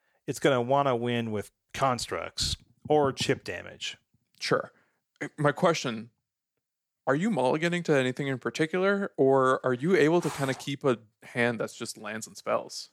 it's going to want to win with constructs or chip damage. Sure. My question: Are you mulliganing to anything in particular, or are you able to kind of keep a hand that's just lands and spells?